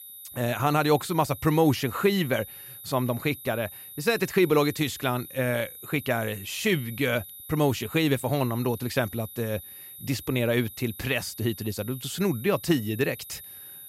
han hade ju också massa promotion-skivor som de skickade. Vi säger att ett skibolag i Tyskland eh, skickar 20 promotion för honom då till exempel att eh, disponera ut till präst och hit och dit. Då snodde jag 10 direkt.